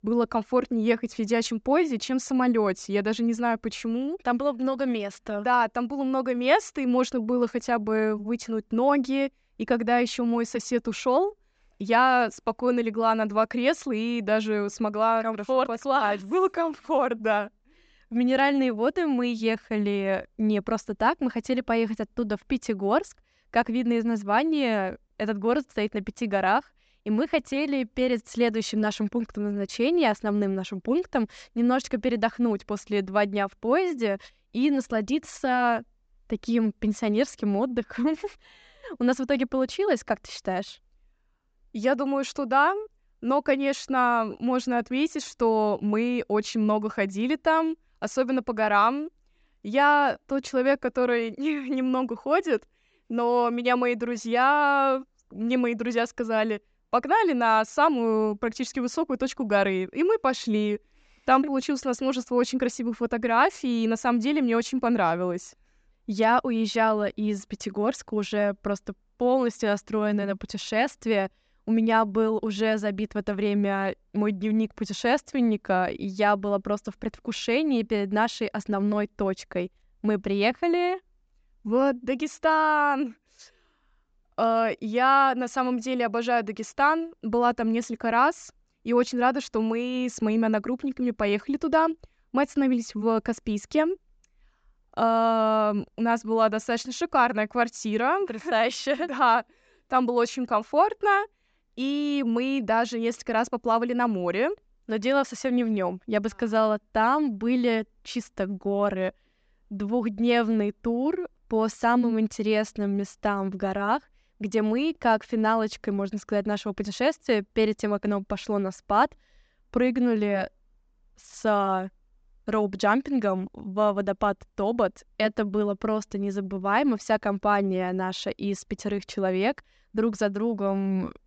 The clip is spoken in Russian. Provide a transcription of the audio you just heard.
было комфортнее ехать в едящем поезде, чем в самолете. Я даже не знаю почему. Там было много места. Да, там было много места, и можно было хотя бы вытянуть ноги. И когда еще мой сосед ушел, я спокойно легла на два кресла и даже смогла послать. было комфортно. Да. В минеральные воды мы ехали не просто так, мы хотели поехать оттуда в Пятигорск. Как видно из названия, этот город стоит на пяти горах. И мы хотели перед следующим нашим пунктом назначения, основным нашим пунктом, немножечко передохнуть после два дня в поезде и насладиться таким пенсионерским отдыхом. У нас в итоге получилось, как ты считаешь? Я думаю, что да. Но, конечно, можно отметить, что мы очень много ходили там, особенно по горам. Я тот человек, который немного ходит, но меня мои друзья, мне мои друзья сказали, Погнали на самую практически высокую точку горы. И мы пошли. Там получилось у нас множество очень красивых фотографий, и на самом деле мне очень понравилось. Я уезжала из Пятигорска, уже просто полностью настроенная на путешествие. У меня был уже забит в это время мой дневник путешественника, и я была просто в предвкушении перед нашей основной точкой мы приехали вот, Дагестан! Я на самом деле обожаю Дагестан, была там несколько раз, и очень рада, что мы с моими одногруппниками поехали туда мы остановились в Каспийске. У нас была достаточно шикарная квартира, потрясающая, <св-> да. Там было очень комфортно, и мы даже несколько раз поплавали на море, но дело совсем не в нем. Я бы сказала, там были чисто горы двухдневный тур по самым интересным местам в горах где мы, как финалочкой, можно сказать, нашего путешествия, перед тем, как оно пошло на спад, прыгнули с роуп-джампингом в водопад Тобот. Это было просто незабываемо. Вся компания наша из пятерых человек друг за другом